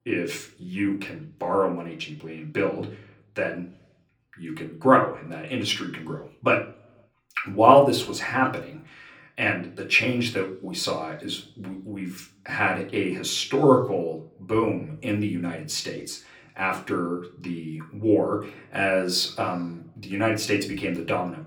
if you can borrow money cheaply and build, then you can grow and that industry can grow. But while this was happening, and the change that we saw is we've had a historical boom in the United States. After the war, as um, the United States became the dominant